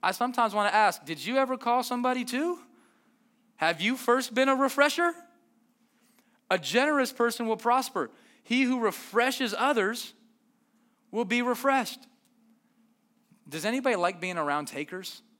I sometimes wanna ask, Did you ever call somebody too? Have you first been a refresher? A generous person will prosper. He who refreshes others will be refreshed. Does anybody like being around takers?